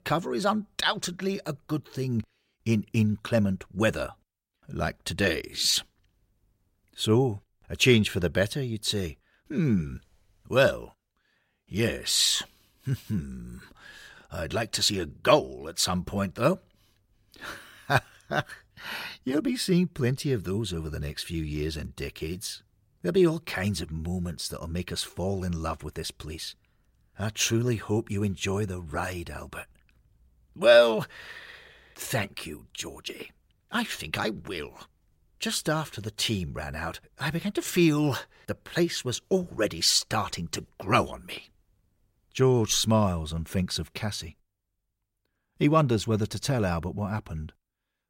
cover is undoubtedly a good thing in inclement weather like today's. So. A change for the better, you'd say. Hmm Well Yes I'd like to see a goal at some point, though. You'll be seeing plenty of those over the next few years and decades. There'll be all kinds of moments that'll make us fall in love with this place. I truly hope you enjoy the ride, Albert. Well thank you, Georgie. I think I will just after the team ran out, I began to feel the place was already starting to grow on me. George smiles and thinks of Cassie. He wonders whether to tell Albert what happened,